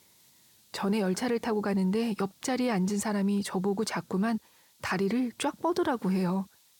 전에 열차를 타고 가는데 옆자리에 앉은 사람이 저보고 자꾸만 다리를 쫙 뻗으라고 해요.